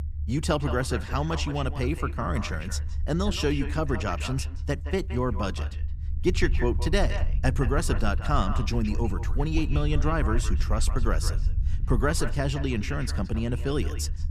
You tell Progressive how much you want to pay for car insurance, and they'll show you coverage options that fit your budget. Get your quote today at progressive.com to join the over 28 million drivers who trust Progressive. Progressive Casualty Insurance Company and Affiliates.